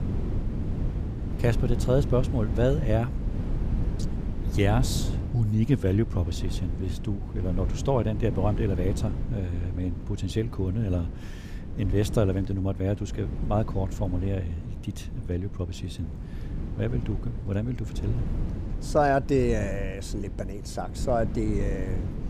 Kasper, det tredje spørgsmål. Hvad er jeres unikke value proposition, hvis du, eller når du står i den der berømte elevator med en potentiel kunde, eller investor, eller hvem det nu måtte være, du skal meget kort formulere i dit value proposition. Hvad vil du, hvordan vil du fortælle det? Så er det, sådan lidt banalt sagt, så er det,